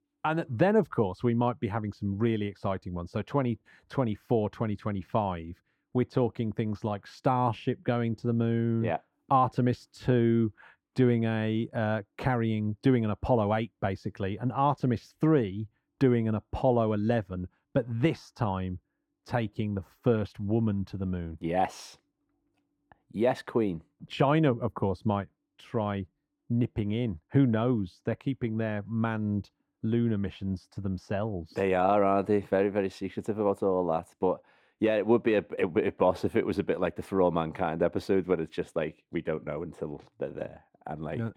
and then, of course, we might be having some really exciting ones. so, 2024, 2025, we're talking things like starship going to the moon, yeah. artemis 2, doing a uh, carrying, doing an apollo 8, basically, and artemis 3, doing an apollo 11, but this time, taking the first woman to the moon. yes. Yes, Queen. China, of course, might try nipping in. Who knows? They're keeping their manned lunar missions to themselves. They are, aren't they? Very, very secretive about all that. But yeah, it would be a bit boss if it was a bit like the for all mankind episode where it's just like we don't know until they're there. And like